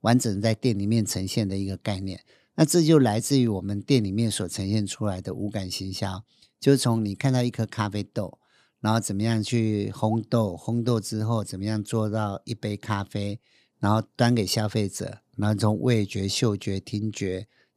完整在店里面呈现的一个概念。那这就来自于我们店里面所呈现出来的五感行销，就是从你看到一颗咖啡豆，然后怎么样去烘豆，烘豆之后怎么样做到一杯咖啡，然后端给消费者，然后从味觉、嗅觉、听觉。